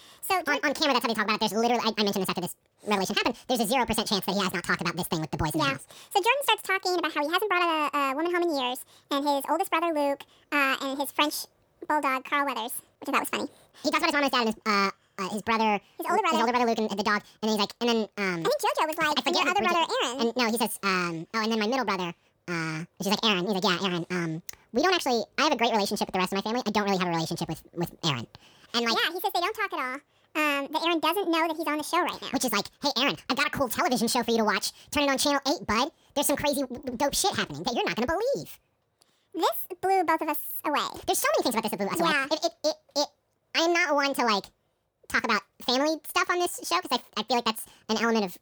So Jordan- on on camera, that's how they talk about it. There's literally I, I mentioned this after this revelation happened. There's a zero percent chance that he has not talked about this thing with the boys in yeah. the house. So Jordan starts talking about how he hasn't brought a, a woman home in years. And his oldest brother, Luke, uh, and his French bulldog, Carl Weathers, which I thought was funny. He talks about his mom and his dad and his uh, uh, his brother. His older brother. His older brother, Luke, and the dog. And then he's like, and then. Um, I think JoJo was like, I, I forget and your who, other Bridget- brother, Aaron. And no, he says, um, oh, and then my middle brother, uh, and she's like, Aaron. He's like, yeah, Aaron. Um, we don't actually. I have a great relationship with the rest of my family. I don't really have a relationship with with Aaron, and like yeah, he says they don't talk at all. Um, that Aaron doesn't know that he's on the show right now, which is like, hey Aaron, I've got a cool television show for you to watch. Turn it on channel eight, bud. There's some crazy dope shit happening that you're not going to believe. This blew both of us away. There's so many things about this that blew us yeah. away. Yeah, it. it it, it I am not one to like talk about family stuff on this show because I f- I feel like that's an element of